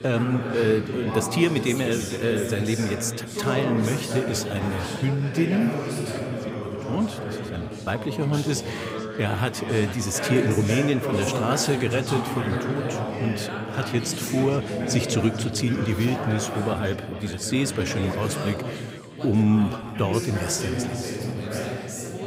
das Tier, mit dem er sein Leben jetzt teilen möchte, ist eine Hündin. Es wird immer betont, dass es ein weiblicher Hund ist. Er hat dieses Tier in Rumänien von der Straße gerettet vor dem Tod und hat jetzt vor, sich zurückzuziehen in die Wildnis oberhalb dieses Sees bei schönem Ausblick um dort den Rest seines Lebens zu verbringen.